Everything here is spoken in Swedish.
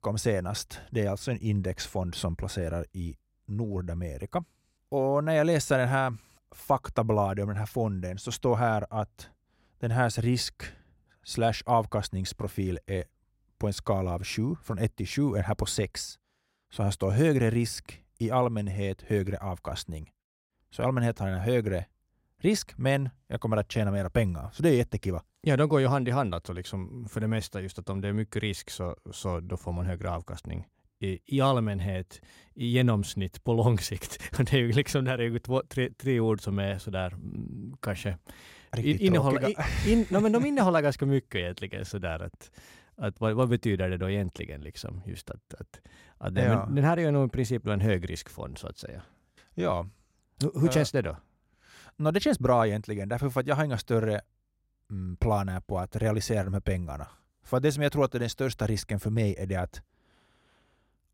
om senast. Det är alltså en indexfond som placerar i Nordamerika. Och När jag läser den här faktabladet om den här fonden, så står här att den här risk avkastningsprofil är på en skala av 7. Från 1 till 7 är här på 6. Så här står högre risk i allmänhet högre avkastning. Så i allmänhet har jag högre risk, men jag kommer att tjäna mer pengar. Så det är jättekul. Ja, de går ju hand i hand. Liksom, för det mesta, just att om det är mycket risk, så, så då får man högre avkastning. I, i allmänhet, i genomsnitt, på lång sikt. Det är ju, liksom, det här är ju två, tre, tre ord som är sådär kanske... I, innehåll, in, no, men De innehåller ganska mycket egentligen. Sådär, att, att, vad, vad betyder det då egentligen? Liksom, just att, att, att det, ja. men, den här är ju nog i princip en högriskfond, så att säga. Ja. Hur känns det då? No, det känns bra egentligen. därför att Jag har inga större planer på att realisera de här pengarna. För det som jag tror att är den största risken för mig är det att